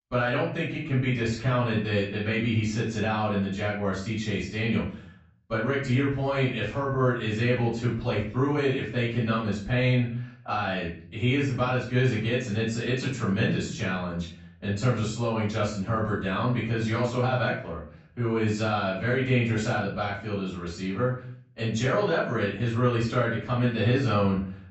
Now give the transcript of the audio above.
but i don't think it can be discounted that that maybe he sits it out in the jaguar sea chase daniel but rick to your point if Herbert is able to play through it if they can numb his pain uh, he is about as good as it gets and it's it's a tremendous challenge in terms of slowing Justin Herbert down, because you also have Eckler, who is uh very dangerous out of the backfield as a receiver, and Gerald Everett has really started to come into his own,